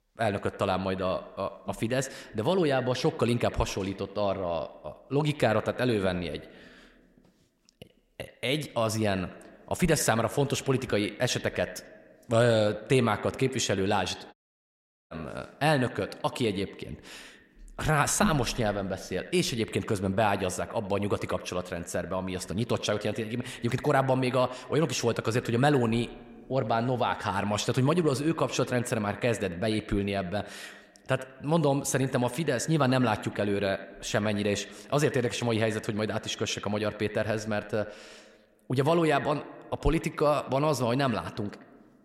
elnököt talán majd a, a, a Fidesz, de valójában sokkal inkább hasonlított arra a logikára, tehát elővenni egy, egy az ilyen a Fidesz számára fontos politikai eseteket, témákat képviselő lásd családvédelem elnököt, aki egyébként rá számos nyelven beszél, és egyébként közben beágyazzák abba a nyugati kapcsolatrendszerbe, ami azt a nyitottságot jelenti. Egyébként korábban még a, olyanok is voltak azért, hogy a Melóni Orbán Novák hármas, tehát hogy magyarul az ő kapcsolatrendszere már kezdett beépülni ebbe. Tehát mondom, szerintem a Fidesz nyilván nem látjuk előre semennyire, és azért érdekes a mai helyzet, hogy majd át is a Magyar Péterhez, mert ugye valójában a politikában az van, hogy nem látunk